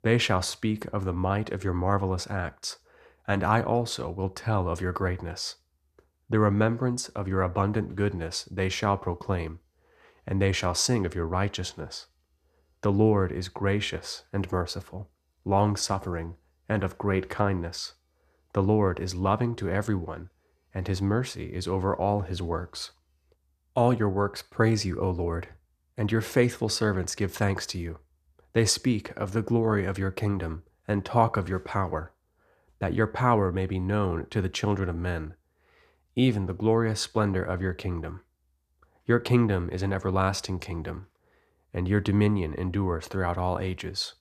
they shall speak of the might of your marvelous acts and i also will tell of your greatness the remembrance of your abundant goodness they shall proclaim and they shall sing of your righteousness the lord is gracious and merciful long suffering and of great kindness. The Lord is loving to everyone, and his mercy is over all his works. All your works praise you, O Lord, and your faithful servants give thanks to you. They speak of the glory of your kingdom and talk of your power, that your power may be known to the children of men, even the glorious splendor of your kingdom. Your kingdom is an everlasting kingdom, and your dominion endures throughout all ages.